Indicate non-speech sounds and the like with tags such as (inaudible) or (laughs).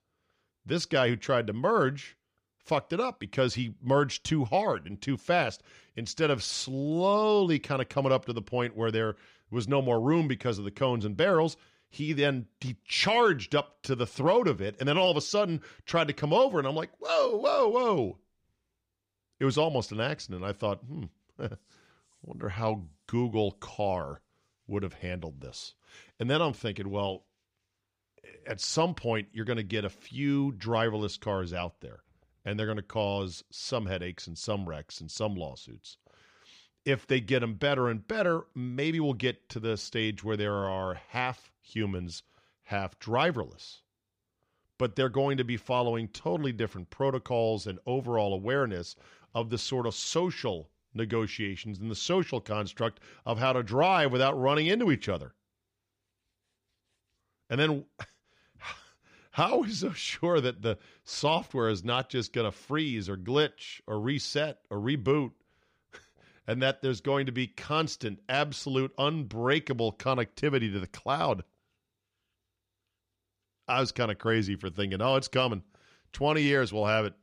this guy who tried to merge fucked it up because he merged too hard and too fast. Instead of slowly kind of coming up to the point where there was no more room because of the cones and barrels he then charged up to the throat of it and then all of a sudden tried to come over and i'm like whoa whoa whoa it was almost an accident i thought hmm (laughs) I wonder how google car would have handled this and then i'm thinking well at some point you're going to get a few driverless cars out there and they're going to cause some headaches and some wrecks and some lawsuits if they get them better and better, maybe we'll get to the stage where there are half humans, half driverless. But they're going to be following totally different protocols and overall awareness of the sort of social negotiations and the social construct of how to drive without running into each other. And then how are we so sure that the software is not just gonna freeze or glitch or reset or reboot? and that there's going to be constant absolute unbreakable connectivity to the cloud i was kind of crazy for thinking oh it's coming 20 years we'll have it